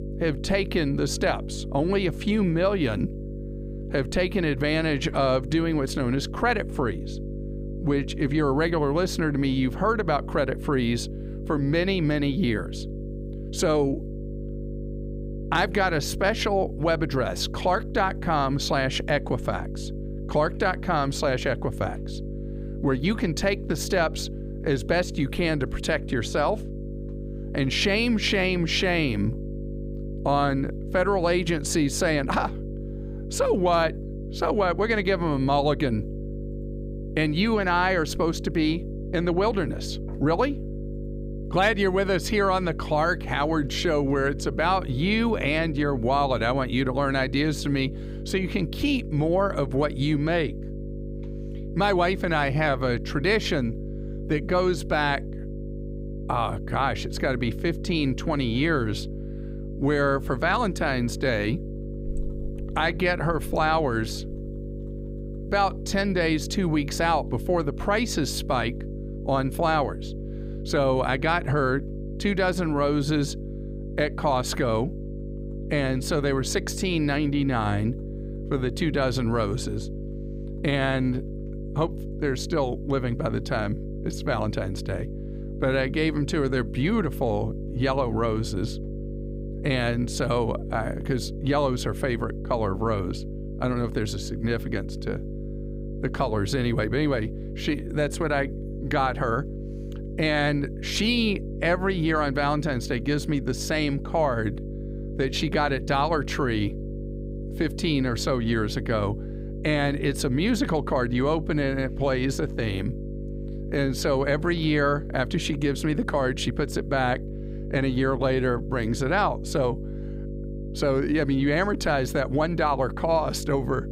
have taken the steps. Only a few million have taken advantage of doing what's known as credit freeze, which, if you're a regular listener to me, you've heard about credit freeze. For many, many years. So I've got a special web address, Clark.com slash equifax, Clark.com slash equifax, where you can take the steps as best you can to protect yourself and shame, shame, shame on federal agencies saying, Ha, huh, so what? So what? We're gonna give them a mulligan. And you and I are supposed to be in the wilderness, really? Glad you're with us here on the Clark Howard Show where it's about you and your wallet. I want you to learn ideas from me so you can keep more of what you make. My wife and I have a tradition that goes back, oh uh, gosh, it's got to be 15, 20 years, where for Valentine's Day, I get her flowers about 10 days, two weeks out before the prices spike on flowers. So I got her two dozen roses at Costco, and so they were sixteen ninety nine for the two dozen roses, and hope they're still living by the time it's Valentine's Day. But I gave them to her; they're beautiful yellow roses, and so because uh, yellow is her favorite color of rose. I don't know if there's a significance to the colors anyway. But anyway, she—that's what I got her and she every year on valentine's day gives me the same card that she got at dollar tree 15 or so years ago and it's a musical card you open it and it plays a theme and so every year after she gives me the card she puts it back and a year later brings it out so so i mean you amortize that 1 dollar cost over